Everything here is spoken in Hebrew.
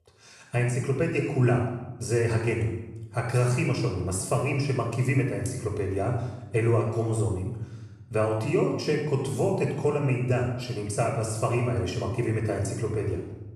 האנציקלופדיה כולה זה הגנום, הכרכים השונים, הספרים שמרכיבים את האנציקלופדיה, אלו הקרומוזומים, והאותיות שכותבות את כל המידע שנמצא בספרים האלה שמרכיבים את האנציקלופדיה.